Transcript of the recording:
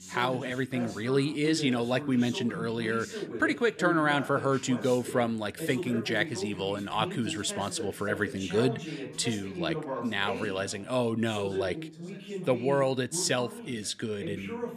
how everything really is. You know, like we mentioned earlier, pretty quick turnaround for her to go from like thinking Jack is evil and Aku's responsible for everything good to like now realizing, oh no, like. The world itself is good, and